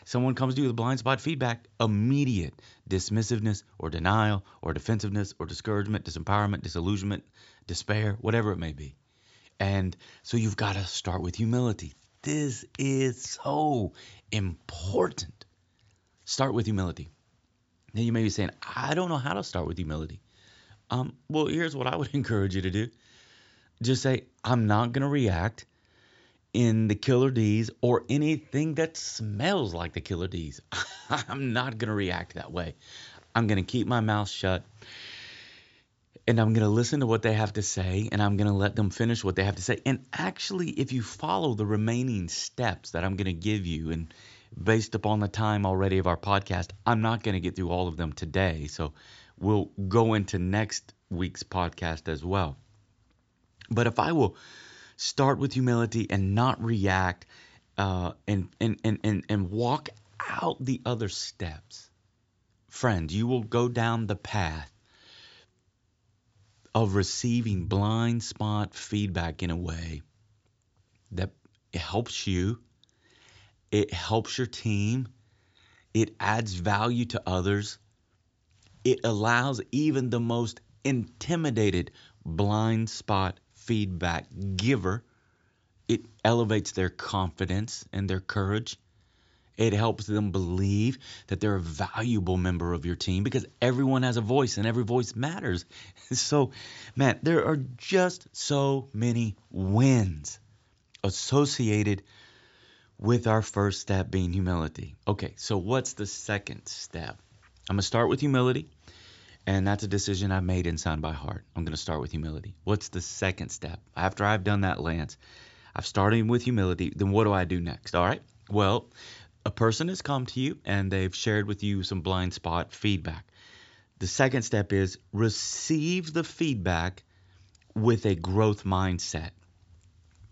Someone comes to you with blind spot feedback immediate dismissiveness or denial or defensiveness or discouragement, disempowerment, disillusionment, despair, whatever it may be. And so you've got to start with humility. This is so important. Start with humility. Now, you may be saying, I don't know how to start with humility. Um, well, here's what I would encourage you to do just say, I'm not going to react in the Killer D's or anything that smells like the Killer D's. I'm not going to react that way. I'm going to keep my mouth shut and i'm going to listen to what they have to say and i'm going to let them finish what they have to say and actually if you follow the remaining steps that i'm going to give you and based upon the time already of our podcast i'm not going to get through all of them today so we'll go into next week's podcast as well but if i will start with humility and not react uh, and, and, and, and, and walk out the other steps friend you will go down the path of receiving blind spot feedback in a way that helps you it helps your team it adds value to others it allows even the most intimidated blind spot feedback giver it elevates their confidence and their courage it helps them believe that they're a valuable member of your team because everyone has a voice and every voice matters. And so, man, there are just so many wins associated with our first step being humility. Okay, so what's the second step? I'm going to start with humility and that's a decision I made in Sound by Heart. I'm going to start with humility. What's the second step? After I've done that, Lance, I've started with humility, then what do I do next? All right, well a person has come to you and they've shared with you some blind spot feedback the second step is receive the feedback with a growth mindset